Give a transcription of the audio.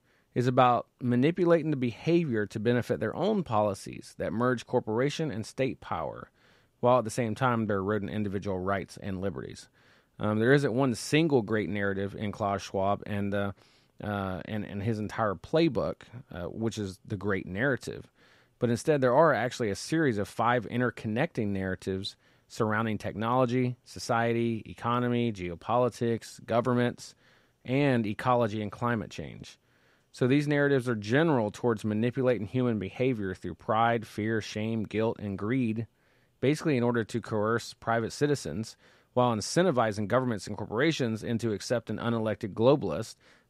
is about manipulating the behavior to benefit their own policies that merge corporation and state power, while at the same time rooting individual rights and liberties. Um, there isn't one single great narrative in Klaus Schwab and, uh, uh, and, and his entire playbook, uh, which is the great narrative. But instead, there are actually a series of five interconnecting narratives surrounding technology, society, economy, geopolitics, governments, and ecology and climate change. So these narratives are general towards manipulating human behavior through pride, fear, shame, guilt, and greed, basically in order to coerce private citizens... While incentivizing governments and corporations into accept an unelected globalist